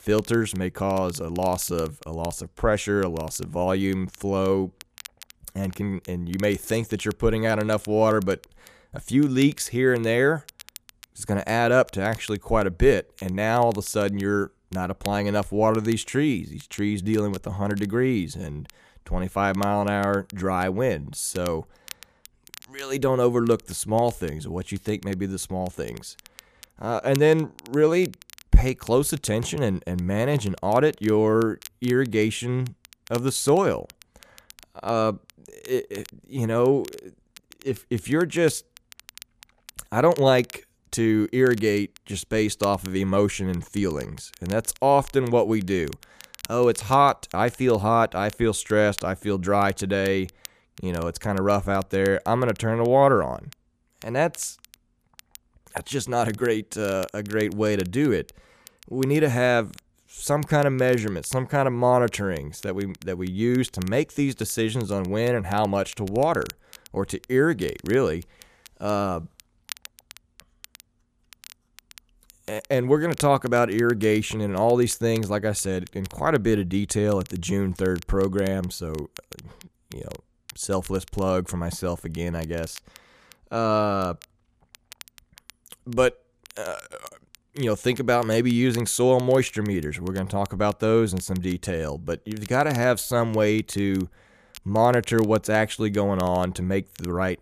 filters, may cause a loss of a loss of pressure, a loss of volume flow, and can and you may think that you're putting out enough water, but a few leaks here and there is going to add up to actually quite a bit. And now all of a sudden you're not applying enough water to these trees. These trees dealing with 100 degrees and 25 mile an hour dry winds. So really, don't overlook the small things or what you think may be the small things. Uh, and then really pay close attention and, and manage and audit your irrigation of the soil uh, it, it, you know if if you're just I don't like to irrigate just based off of emotion and feelings and that's often what we do oh it's hot I feel hot I feel stressed I feel dry today you know it's kind of rough out there I'm gonna turn the water on and that's that's just not a great uh, a great way to do it. We need to have some kind of measurements, some kind of monitorings that we that we use to make these decisions on when and how much to water or to irrigate, really. Uh, and we're going to talk about irrigation and all these things like I said in quite a bit of detail at the June 3rd program, so you know, selfless plug for myself again, I guess. Uh but, uh, you know, think about maybe using soil moisture meters. We're going to talk about those in some detail. But you've got to have some way to monitor what's actually going on to make the